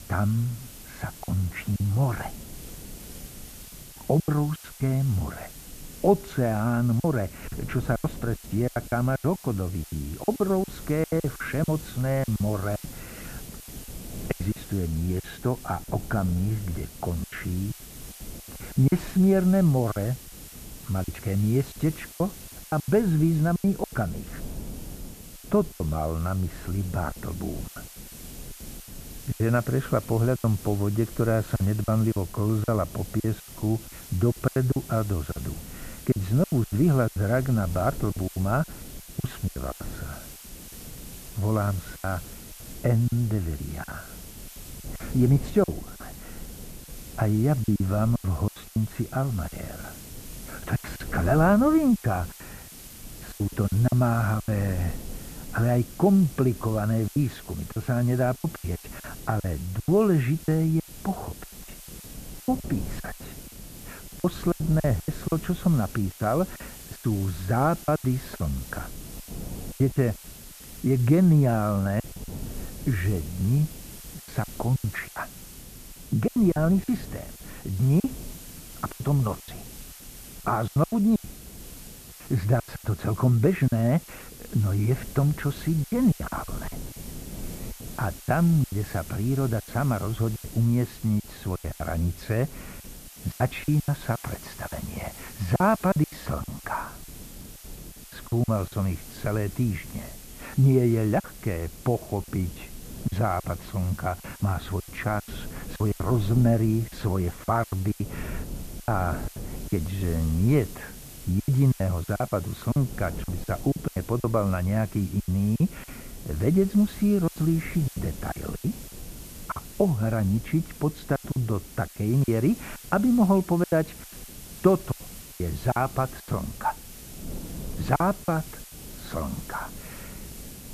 tam sa končí more. Obrovské more. Oceán more, čo sa rozprestiera, kam až oko dovidí. Obrovské, všemocné more. Existuje miesto a okamih, kde končí. Nesmierne more, maličké miestečko, a bezvýznamný okamih. Toto mal na mysli Bartlbúm. Žena prešla pohľadom po vode, ktorá sa nedbanlivo klzala po piesku dopredu a dozadu. Keď znovu zdvihla z na Bartlbúma, usmievala sa. Volám sa Endeveria. Je mi cťou. A ja bývam v hostinci Almajer. To je skvelá novinka. Sú to namáhavé, ale aj komplikované výskumy. To sa nedá poprieť, ale dôležité je pochopiť. Popísať. Posledné heslo, čo som napísal, sú západy slnka. Viete, je geniálne, že dni sa končia. Geniálny systém. Dni a potom noci. A znovu dni. Zdá sa to celkom bežné, no je v tom čosi geniálne. A tam, kde sa príroda sama rozhodne umiestniť svoje hranice, začína sa predstavenie západy slnka. Skúmal som ich celé týždne. Nie je ľahké pochopiť západ slnka. Má svoj čas, svoje rozmery, svoje farby, a keďže nie, jediného západu slnka, čo by sa úplne podobal na nejaký iný, vedec musí rozlíšiť detaily a ohraničiť podstatu do takej miery, aby mohol povedať toto je západ slnka. Západ slnka.